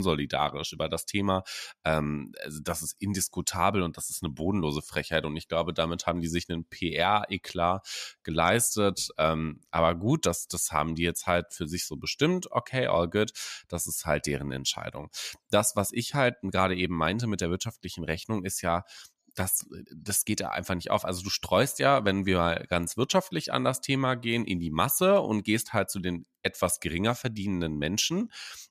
über das Thema. Also, das ist indiskutabel und das ist eine bodenlose Frechheit. Und ich glaube, damit haben die sich einen PR-Eklar geleistet. Aber gut, das, das haben die jetzt halt für sich so bestimmt. Okay, all good. Das ist halt deren Entscheidung. Das, was ich halt gerade eben meinte mit der wirtschaftlichen Rechnung ist ja, das, das geht ja einfach nicht auf. Also du streust ja, wenn wir ganz wirtschaftlich an das Thema gehen, in die Masse und gehst halt zu den etwas geringer verdienenden Menschen.